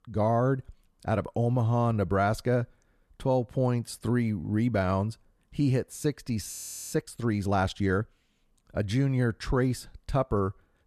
guard. Out of Omaha, Nebraska, 12 points, three rebounds. He hit 66 threes last year. A junior Trace Tupper,